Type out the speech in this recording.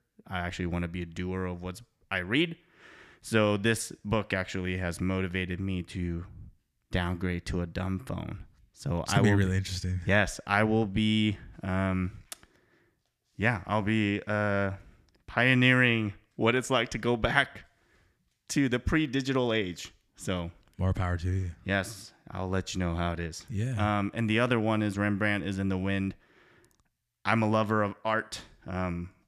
I actually want to be a doer of what I read. So, this book actually has motivated me to downgrade to a dumb phone. So, I will be really interesting. Yes. I will be, um, yeah, I'll be uh, pioneering what it's like to go back to the pre digital age. So, more power to you. Yes, I'll let you know how it is. Yeah. Um, and the other one is Rembrandt is in the Wind. I'm a lover of art. Um,